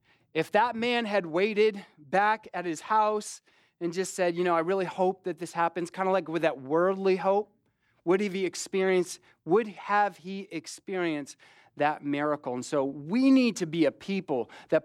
If that man had waited back at his house, and just said, you know, I really hope that this happens, kind of like with that worldly hope. Would he experience, would have he experienced that miracle? And so we need to be a people that